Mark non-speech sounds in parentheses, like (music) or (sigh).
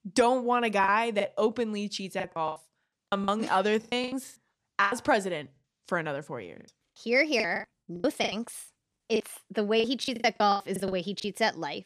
don't want a guy that openly cheats at golf, among (laughs) other things, as president for another four years. Here, here. No thanks it's the way he cheats at golf is the way he cheats at